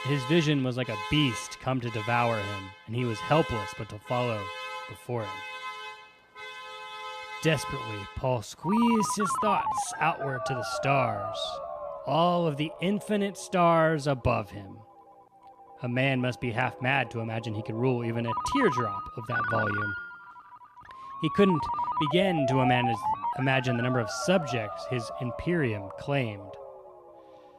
His vision was like a beast come to devour him, and he was helpless but to follow before him. Desperately, Paul squeezed his thoughts outward to the stars. All of the infinite stars above him, a man must be half mad to imagine he could rule even a teardrop of that volume. He couldn't begin to imagine the number of subjects his imperium claimed